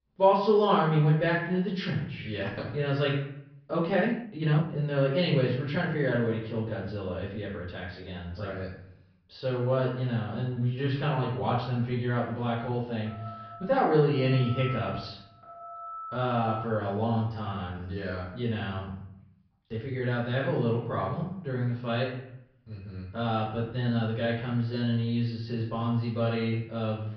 False alarm. He went back into the trench. Yeah. You know, it's like, okay. You know, and they're like, anyways, we're trying to figure out a way to kill Godzilla if he ever attacks again. It's right. Like, so, what you know, and we just kind of like watch them figure out the black hole thing without really any hiccups, uh, for a long time, yeah. You know, they figure it out, they have a little problem during the fight, mm-hmm. uh, but then uh, the guy comes in and he uses his bonzi buddy of